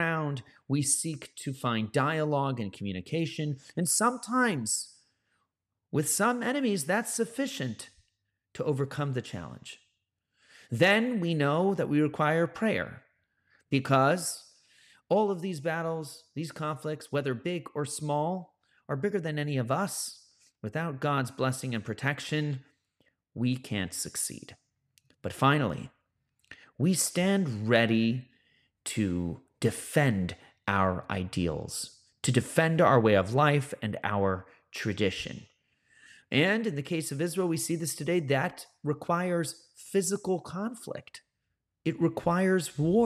We seek to find dialogue and communication. And sometimes, with some enemies, that's sufficient to overcome the challenge. Then we know that we require prayer because all of these battles, these conflicts, whether big or small, are bigger than any of us. Without God's blessing and protection, we can't succeed. But finally, we stand ready to defend our ideals, to defend our way of life and our tradition. And in the case of Israel, we see this today that requires physical conflict, it requires